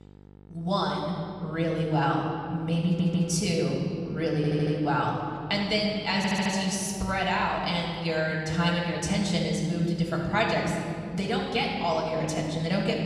one really well, maybe two really well. And then, as you spread out and your time and your attention is moved to different projects, they don't get all of your attention. They don't get